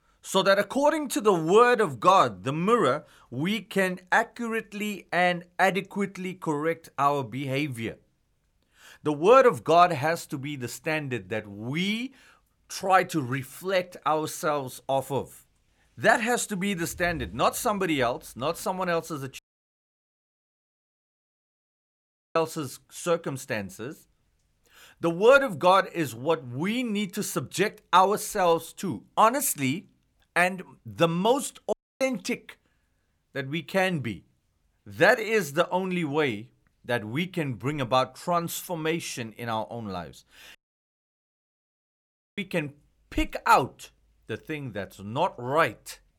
so that according to the Word of God, the mirror, we can accurately and adequately correct our behavior. The Word of God has to be the standard that we try to reflect ourselves off of. That has to be the standard, not somebody else, not someone else's achievements, else's circumstances. The Word of God is what we need to subject ourselves to honestly and the most authentic that we can be. That is the only way that we can bring about transformation in our own lives. we can pick out the thing that's not right